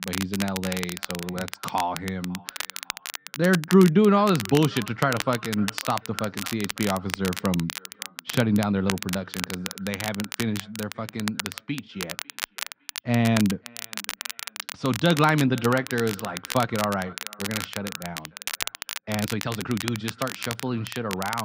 but he's in LA, so let's call him. They're doing all this bullshit to try to fucking stop the fucking CHP officer from shutting down their little production because they haven't finished their fucking the speech yet. And so Doug Lyman, the director, is like, fuck it. All right. We're gonna shut it down. And so he tells the crew, dude, just start shuffling shit